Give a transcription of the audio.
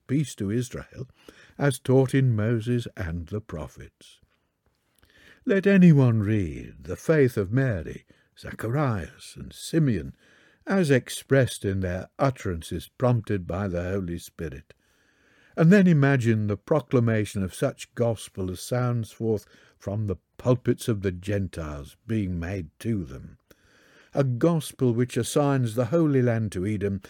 peace to Israel, as taught in Moses and the prophets. Let anyone read the faith of Mary, Zacharias, and Simeon as expressed in their utterances prompted by the Holy Spirit. And then imagine the proclamation of such gospel as sounds forth from the pulpits of the Gentiles being made to them-a gospel which assigns the Holy Land to Edom,